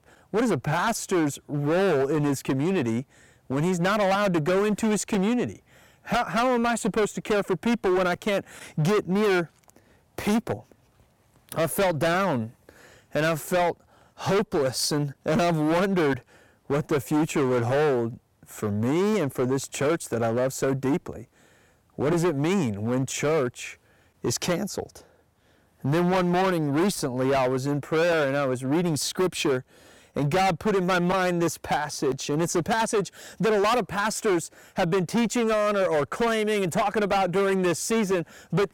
what is a pastor's role in his community when he's not allowed to go into his community? How, how am I supposed to care for people when I can't get near people? I've felt down and I've felt hopeless and, and I've wondered. What the future would hold for me and for this church that I love so deeply. What does it mean when church is canceled? And then one morning recently, I was in prayer and I was reading scripture. And God put in my mind this passage. And it's a passage that a lot of pastors have been teaching on or, or claiming and talking about during this season. But